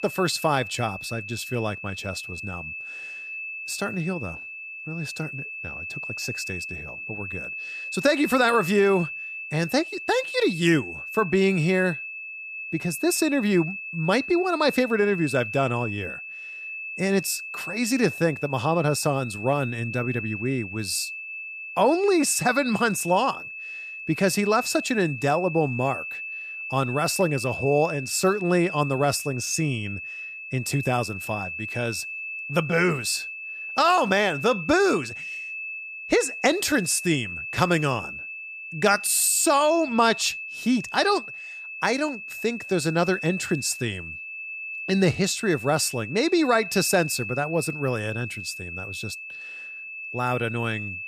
the first five chops, I just feel like my chest was numb. Starting to heal, though. Really starting to. No, it took like six days to heal, but we're good. So, thank you for that review. And thank you, thank you to you for being here because this interview might be one of my favorite interviews I've done all year. And it's crazy to think that Muhammad Hassan's run in WWE was only seven months long because he left such an indelible mark on wrestling as a whole and certainly on the wrestling scene in 2005. Because the booze, oh man, the booze, his entrance theme coming on got so much heat i don't i don't think there's another entrance theme in the history of wrestling maybe right to censor but that wasn't really an entrance theme that was just loud annoying